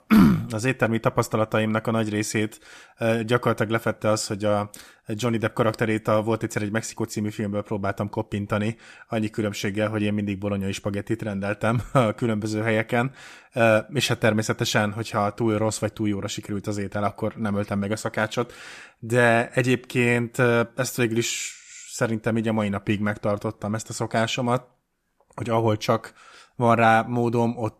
az éttermi tapasztalataimnak a nagy részét ö, gyakorlatilag lefette az, hogy a, Johnny Depp karakterét a volt egyszer egy Mexikó című filmből próbáltam koppintani, annyi különbséggel, hogy én mindig bolonyai spagettit rendeltem a különböző helyeken, és hát természetesen, hogyha túl rossz vagy túl jóra sikerült az étel, akkor nem öltem meg a szakácsot, de egyébként ezt végül is szerintem így a mai napig megtartottam ezt a szokásomat, hogy ahol csak van rá módom,